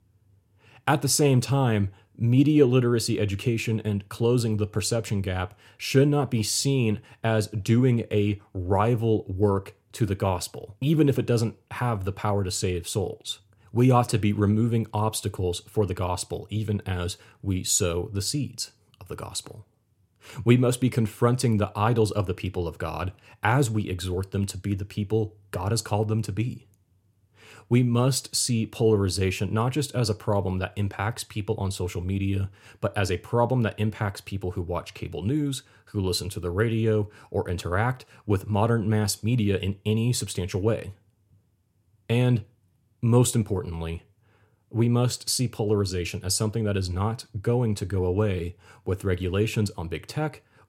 At the same time, media literacy, education, and closing the perception gap should not be seen as doing a rival work to the gospel even if it doesn't have the power to save souls we ought to be removing obstacles for the gospel even as we sow the seeds of the gospel we must be confronting the idols of the people of god as we exhort them to be the people god has called them to be we must see polarization not just as a problem that impacts people on social media, but as a problem that impacts people who watch cable news, who listen to the radio, or interact with modern mass media in any substantial way. And most importantly, we must see polarization as something that is not going to go away with regulations on big tech